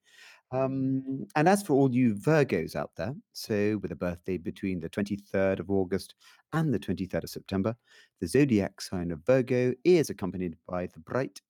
and as for all you Virgos out there, so with a birthday between the 23rd of August and the 23rd of September, the zodiac sign of Virgo is accompanied by the bright